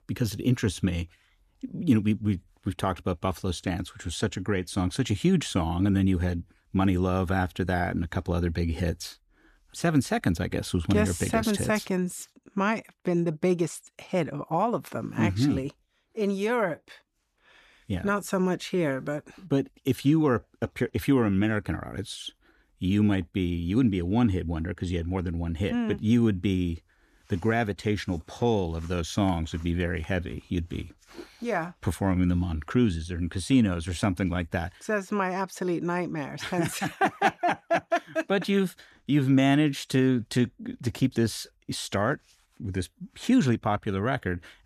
because it interests me. You know, we we. We've talked about Buffalo Stance, which was such a great song, such a huge song, and then you had Money Love after that, and a couple other big hits. Seven Seconds, I guess, was one Just of your biggest. Seven hits. Seconds might have been the biggest hit of all of them, actually, mm-hmm. in Europe. Yeah, not so much here, but. But if you were a, if you were American artist, you might be you wouldn't be a one hit wonder because you had more than one hit, mm. but you would be the gravitational pull of those songs would be very heavy you'd be yeah performing them on cruises or in casinos or something like that so that's my absolute nightmare but you've you've managed to, to to keep this start with this hugely popular record